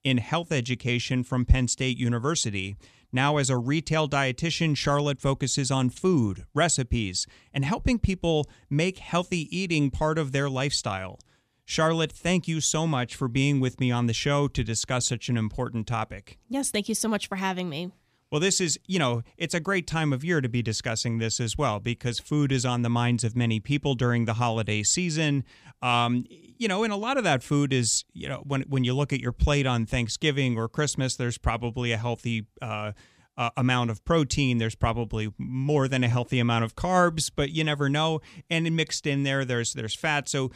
in Health Education from Penn State University. Now, as a retail dietitian, Charlotte focuses on food, recipes, and helping people make healthy eating part of their lifestyle. Charlotte, thank you so much for being with me on the show to discuss such an important topic. Yes, thank you so much for having me. Well, this is you know it's a great time of year to be discussing this as well because food is on the minds of many people during the holiday season. Um, you know, and a lot of that food is you know when when you look at your plate on Thanksgiving or Christmas, there's probably a healthy uh, uh, amount of protein. There's probably more than a healthy amount of carbs, but you never know. And mixed in there, there's there's fat. So